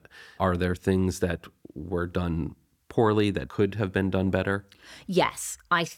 are there things that were done poorly that could have been done better? Yes, I